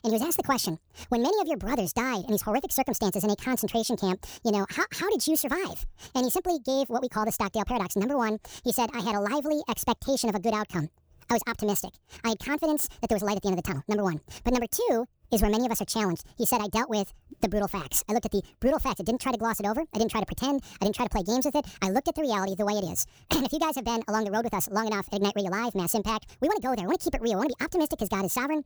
and he was asked the question when many of your brothers died in these horrific circumstances in a concentration camp you know how how did you survive and he simply gave what we call the stockdale paradox number 1 he said i had a lively expectation of a good outcome i was optimistic i had confidence that there was light at the end of the tunnel number 1 but number 2 is where many of us are challenged he said i dealt with the brutal facts i looked at the brutal facts. It didn't try to gloss it over. I didn't try to pretend. I didn't try to play games with it. I looked at the reality the way it is. And if you guys have been along the road with us long enough at Ignite Radio Live, Mass Impact, we want to go there. We want to keep it real. We want to be optimistic cuz God is sovereign,